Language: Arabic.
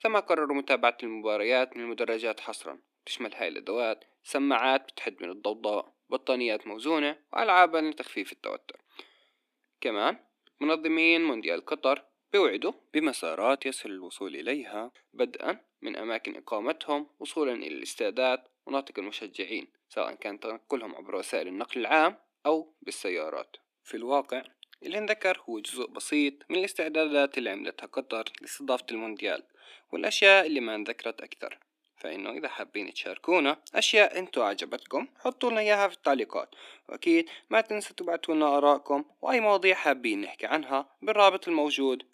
إذا ما قرروا متابعة المباريات من المدرجات حصراً. تشمل هاي الأدوات سماعات بتحد من الضوضاء بطانيات موزونة، وألعابًا لتخفيف التوتر. كمان، منظمين مونديال قطر بوعدوا بمسارات يسهل الوصول إليها بدءًا من أماكن إقامتهم وصولًا إلى الاستادات مناطق المشجعين، سواءً كان تنقلهم عبر وسائل النقل العام أو بالسيارات. في الواقع، اللي انذكر هو جزء بسيط من الاستعدادات اللي عملتها قطر لاستضافة المونديال، والأشياء اللي ما انذكرت أكثر. فإنه إذا حابين تشاركونا أشياء أنتو عجبتكم حطوا لنا إياها في التعليقات وأكيد ما تنسوا تبعتوا لنا آرائكم وأي مواضيع حابين نحكي عنها بالرابط الموجود